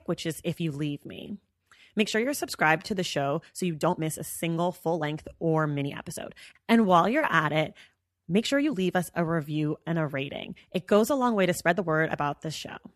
which is If You Leave Me. Make sure you're subscribed to the show so you don't miss a single full length or mini episode. And while you're at it, make sure you leave us a review and a rating it goes a long way to spread the word about this show